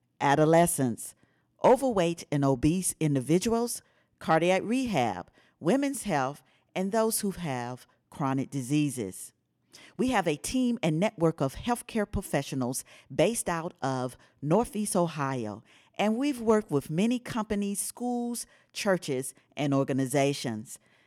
adolescents, overweight and obese individuals, cardiac rehab, women's health, and those who have chronic diseases. We have a team and network of healthcare professionals based out of Northeast Ohio. And we've worked with many companies, schools, churches, and organizations.